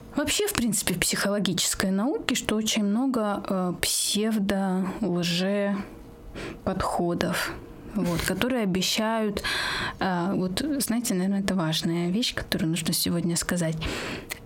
вообще в принципе в психологической науки что очень много псевдо лже подходов вот которые обещают вот знаете наверное это важная вещь которую нужно сегодня